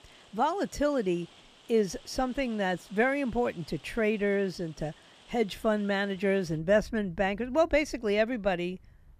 Volatility is something that's very important to traders and to hedge fund managers, investment bankers. Well, basically, everybody.